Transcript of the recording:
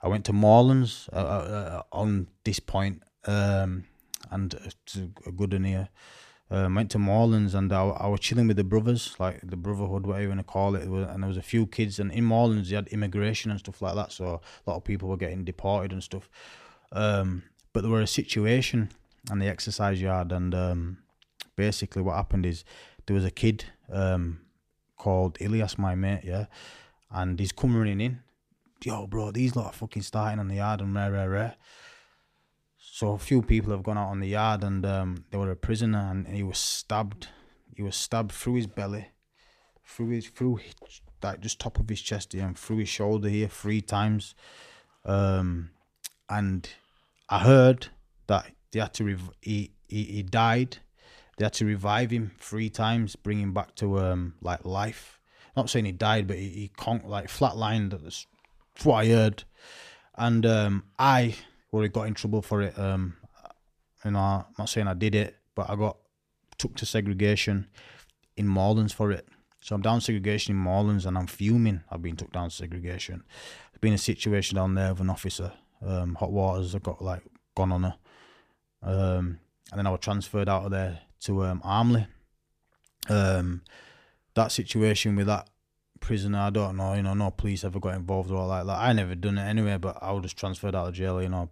i went to Morlands uh, uh, on this point um and it's a good one i uh, went to Morlands, and I, I was chilling with the brothers like the brotherhood whatever you want to call it, it was, and there was a few kids and in Morlands, you had immigration and stuff like that so a lot of people were getting deported and stuff um but there were a situation and the exercise yard and um basically what happened is there was a kid um Called Ilias, my mate, yeah. And he's come running in. Yo, bro, these lot are fucking starting on the yard and rare, rare, rare, So a few people have gone out on the yard and um, they were a prisoner and he was stabbed. He was stabbed through his belly, through his, through his, like just top of his chest here yeah, and through his shoulder here three times. um, And I heard that they had to, rev- he, he, he died they had to revive him three times, bring him back to um like life. I'm not saying he died, but he, he conked, like, flatlined. St- that's what i heard. and um, I, well, I got in trouble for it. Um, you know, i'm not saying i did it, but i got took to segregation in mortlands for it. so i'm down segregation in mortlands and i'm fuming. i've been took down to segregation. there's been a situation down there of an officer, um, hot waters. i got like gone on her. Um, and then i was transferred out of there to, um, Armley, um, that situation with that prisoner, I don't know, you know, no police ever got involved or like that, I never done it anyway, but I was just transferred out of jail, you know,